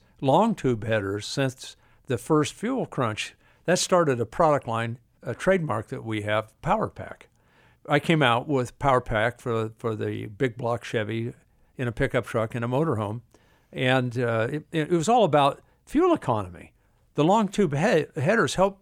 long tube headers, since the first fuel crunch. That started a product line, a trademark that we have, Power Pack. I came out with Power Pack for for the big block Chevy in a pickup truck, in a motorhome, and uh, it, it was all about fuel economy the long tube he- headers helped